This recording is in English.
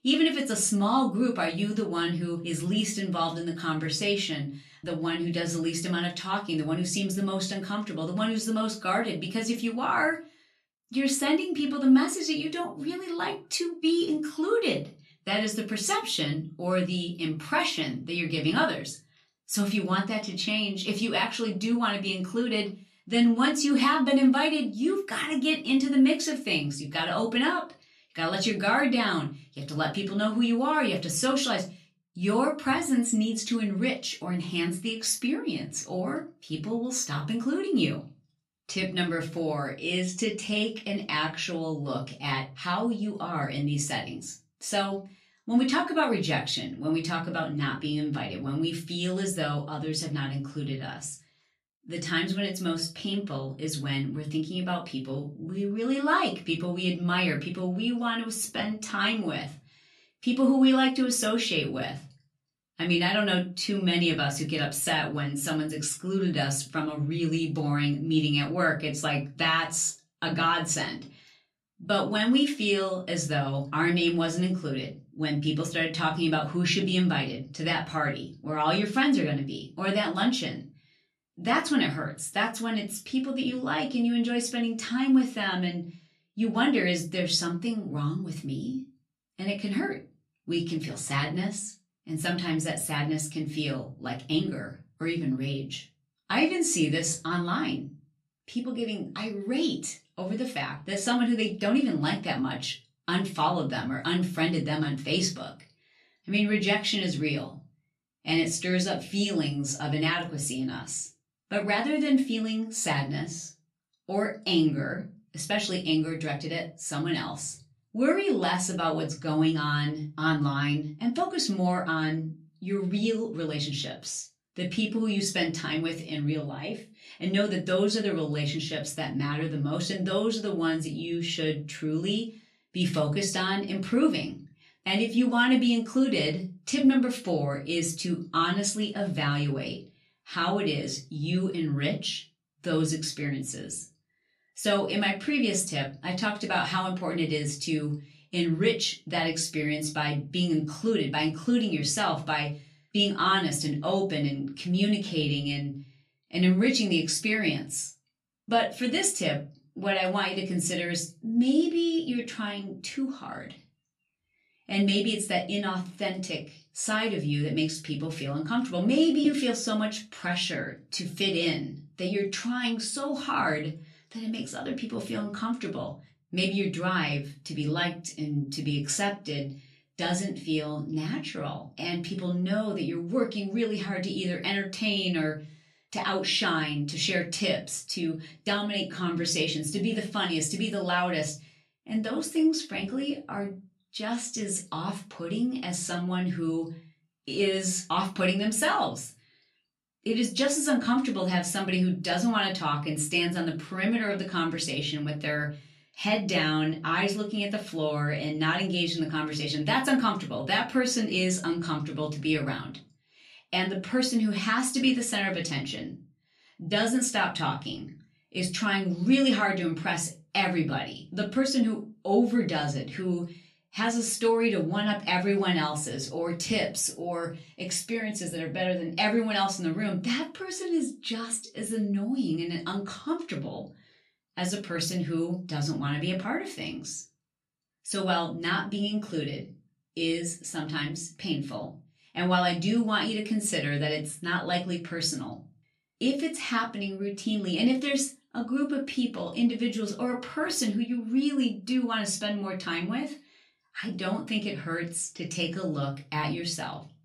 even if it's a small group, are you the one who is least involved in the conversation? The one who does the least amount of talking, the one who seems the most uncomfortable, the one who's the most guarded? Because if you are, you're sending people the message that you don't really like to be included. That is the perception or the impression that you're giving others. So if you want that to change, if you actually do want to be included, then once you have been invited, you've got to get into the mix of things. You've got to open up. You've got to let your guard down. You have to let people know who you are. You have to socialize. Your presence needs to enrich or enhance the experience or people will stop including you. Tip number four is to take an actual look at how you are in these settings. So, when we talk about rejection, when we talk about not being invited, when we feel as though others have not included us, the times when it's most painful is when we're thinking about people we really like, people we admire, people we want to spend time with, people who we like to associate with. I mean, I don't know too many of us who get upset when someone's excluded us from a really boring meeting at work. It's like that's a godsend. But when we feel as though our name wasn't included, when people started talking about who should be invited to that party where all your friends are going to be or that luncheon, that's when it hurts. That's when it's people that you like and you enjoy spending time with them. And you wonder, is there something wrong with me? And it can hurt. We can feel sadness. And sometimes that sadness can feel like anger or even rage. I even see this online. People getting irate. Over the fact that someone who they don't even like that much unfollowed them or unfriended them on Facebook. I mean, rejection is real and it stirs up feelings of inadequacy in us. But rather than feeling sadness or anger, especially anger directed at someone else, worry less about what's going on online and focus more on your real relationships. The people who you spend time with in real life and know that those are the relationships that matter the most. And those are the ones that you should truly be focused on improving. And if you want to be included, tip number four is to honestly evaluate how it is you enrich those experiences. So in my previous tip, I talked about how important it is to enrich that experience by being included, by including yourself, by being honest and open and communicating and, and enriching the experience. But for this tip, what I want you to consider is maybe you're trying too hard. And maybe it's that inauthentic side of you that makes people feel uncomfortable. Maybe you feel so much pressure to fit in that you're trying so hard that it makes other people feel uncomfortable. Maybe your drive to be liked and to be accepted. Doesn't feel natural. And people know that you're working really hard to either entertain or to outshine, to share tips, to dominate conversations, to be the funniest, to be the loudest. And those things, frankly, are just as off putting as someone who is off putting themselves. It is just as uncomfortable to have somebody who doesn't want to talk and stands on the perimeter of the conversation with their Head down, eyes looking at the floor and not engaged in the conversation. That's uncomfortable. That person is uncomfortable to be around. And the person who has to be the center of attention doesn't stop talking, is trying really hard to impress everybody. The person who overdoes it, who has a story to one up everyone else's or tips or experiences that are better than everyone else in the room. That person is just as annoying and uncomfortable. As a person who doesn't want to be a part of things. So, while not being included is sometimes painful, and while I do want you to consider that it's not likely personal, if it's happening routinely, and if there's a group of people, individuals, or a person who you really do want to spend more time with, I don't think it hurts to take a look at yourself